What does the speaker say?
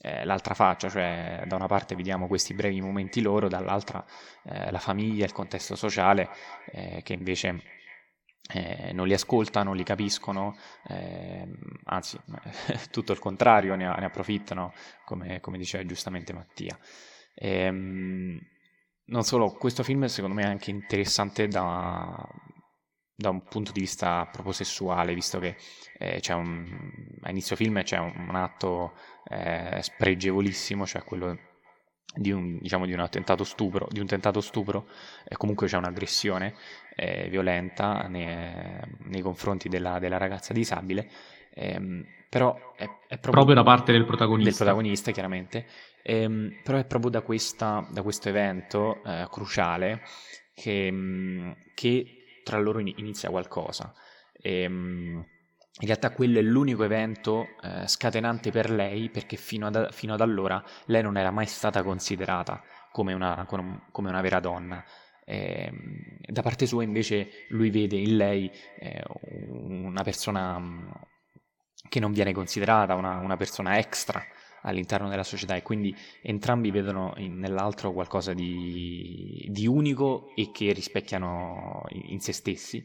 l'altra faccia: cioè, da una parte vediamo questi brevi momenti loro, dall'altra la famiglia, il contesto sociale che invece. Eh, non li ascoltano, li capiscono, ehm, anzi, tutto il contrario, ne, ne approfittano, come, come diceva giustamente Mattia. Ehm, non solo, questo film, secondo me, è anche interessante da, una, da un punto di vista proprio sessuale, visto che eh, a inizio film c'è un, un atto eh, spregevolissimo, cioè quello. Di un, diciamo, di, un attentato di un tentato stupro e eh, comunque c'è un'aggressione eh, violenta nei, nei confronti della, della ragazza disabile eh, però è, è proprio, proprio da parte del protagonista, del protagonista chiaramente eh, però è proprio da, questa, da questo evento eh, cruciale che, che tra loro inizia qualcosa eh, in realtà quello è l'unico evento eh, scatenante per lei perché fino ad, fino ad allora lei non era mai stata considerata come una, come una vera donna. Eh, da parte sua invece lui vede in lei eh, una persona che non viene considerata, una, una persona extra all'interno della società e quindi entrambi vedono in, nell'altro qualcosa di, di unico e che rispecchiano in, in se stessi.